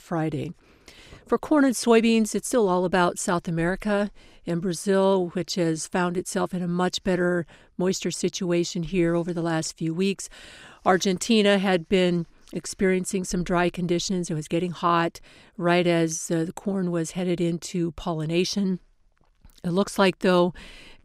Friday. For corn and soybeans, it's still all about South America and Brazil, which has found itself in a much better moisture situation here over the last few weeks. Argentina had been. Experiencing some dry conditions. It was getting hot right as uh, the corn was headed into pollination. It looks like, though,